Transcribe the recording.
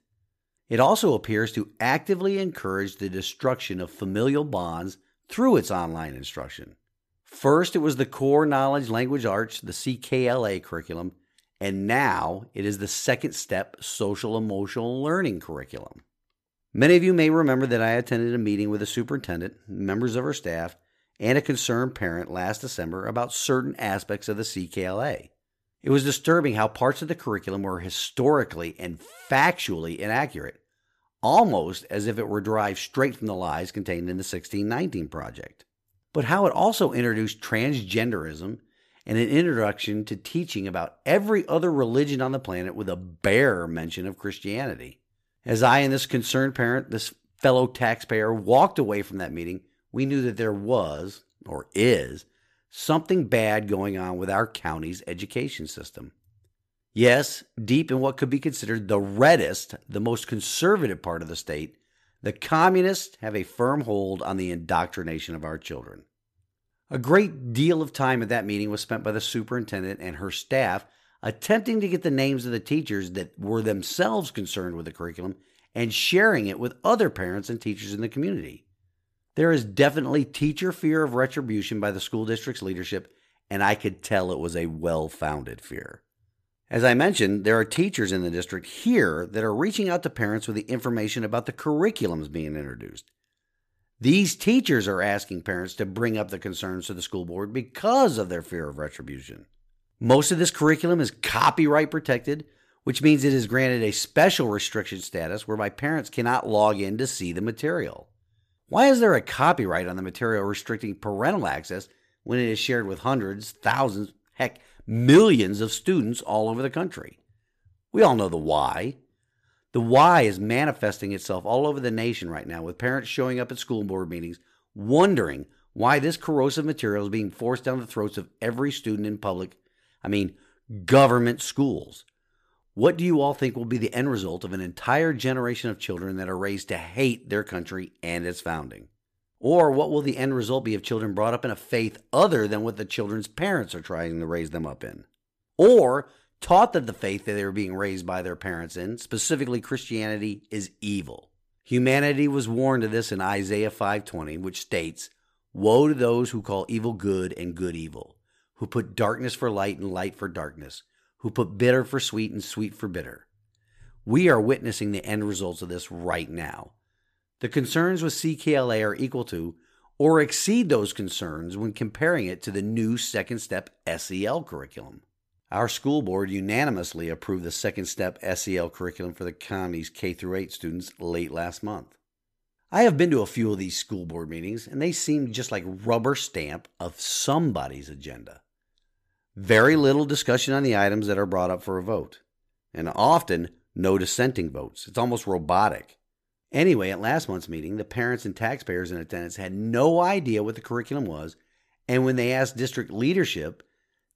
It also appears to actively encourage the destruction of familial bonds. Through its online instruction. First, it was the Core Knowledge Language Arts, the CKLA curriculum, and now it is the second step social emotional learning curriculum. Many of you may remember that I attended a meeting with a superintendent, members of her staff, and a concerned parent last December about certain aspects of the CKLA. It was disturbing how parts of the curriculum were historically and factually inaccurate. Almost as if it were derived straight from the lies contained in the 1619 Project. But how it also introduced transgenderism and an introduction to teaching about every other religion on the planet with a bare mention of Christianity. As I and this concerned parent, this fellow taxpayer, walked away from that meeting, we knew that there was, or is, something bad going on with our county's education system. Yes, deep in what could be considered the reddest, the most conservative part of the state, the communists have a firm hold on the indoctrination of our children. A great deal of time at that meeting was spent by the superintendent and her staff attempting to get the names of the teachers that were themselves concerned with the curriculum and sharing it with other parents and teachers in the community. There is definitely teacher fear of retribution by the school district's leadership, and I could tell it was a well-founded fear. As I mentioned, there are teachers in the district here that are reaching out to parents with the information about the curriculums being introduced. These teachers are asking parents to bring up the concerns to the school board because of their fear of retribution. Most of this curriculum is copyright protected, which means it is granted a special restriction status whereby parents cannot log in to see the material. Why is there a copyright on the material restricting parental access when it is shared with hundreds, thousands, Heck, millions of students all over the country. We all know the why. The why is manifesting itself all over the nation right now, with parents showing up at school board meetings wondering why this corrosive material is being forced down the throats of every student in public, I mean, government schools. What do you all think will be the end result of an entire generation of children that are raised to hate their country and its founding? or what will the end result be of children brought up in a faith other than what the children's parents are trying to raise them up in or taught that the faith that they are being raised by their parents in specifically christianity is evil. humanity was warned of this in isaiah 520 which states woe to those who call evil good and good evil who put darkness for light and light for darkness who put bitter for sweet and sweet for bitter we are witnessing the end results of this right now. The concerns with CKLA are equal to or exceed those concerns when comparing it to the new second step SEL curriculum. Our school board unanimously approved the second step SEL curriculum for the county's K 8 students late last month. I have been to a few of these school board meetings and they seem just like rubber stamp of somebody's agenda. Very little discussion on the items that are brought up for a vote, and often no dissenting votes. It's almost robotic. Anyway, at last month's meeting, the parents and taxpayers in attendance had no idea what the curriculum was, and when they asked district leadership,